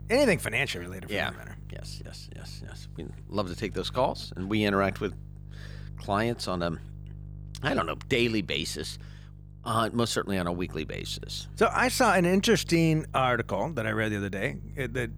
anything financial related for yeah. that matter yes yes yes yes. we love to take those calls and we interact with clients on a i don't know daily basis uh, most certainly on a weekly basis so i saw an interesting article that i read the other day it, the